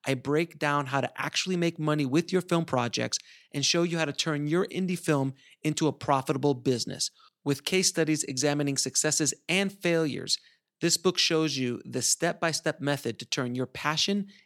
i break down how to actually make money with your film projects and show you how to turn your indie film into a profitable business with case studies examining successes and failures. This book shows you the step by step method to turn your passion